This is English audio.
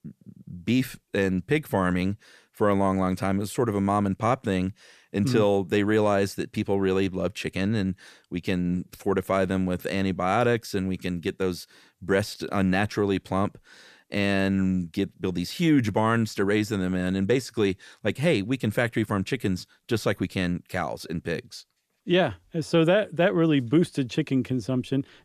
beef and pig farming for a long, long time. It was sort of a mom and pop thing until mm-hmm. they realized that people really love chicken and we can fortify them with antibiotics and we can get those breasts unnaturally plump and get build these huge barns to raise them in and basically like hey we can factory farm chickens just like we can cows and pigs yeah so that, that really boosted chicken consumption